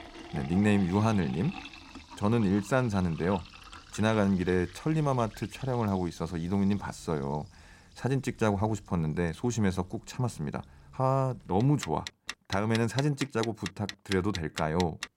네 닉네임 유한울님 저는 일산 사는데요 지나가는 길에 천리마마트 촬영을 하고 있어서 이동희 님 봤어요 사진 찍자고 하고 싶었는데 소심해서 꾹 참았습니다 하 아, 너무 좋아 다음에는 사진 찍자고 부탁드려도 될까요